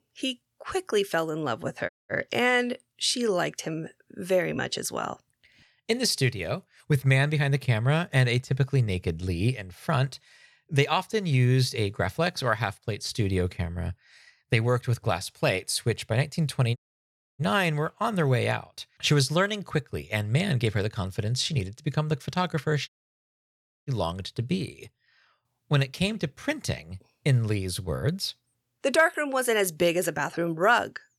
he quickly fell in love with her and she liked him very much as well in the studio with man behind the camera and a typically naked lee in front. They often used a Graflex or a half plate studio camera. They worked with glass plates, which by 1929 were on their way out. She was learning quickly, and man gave her the confidence she needed to become the photographer she longed to be. When it came to printing, in Lee's words, the darkroom wasn't as big as a bathroom rug.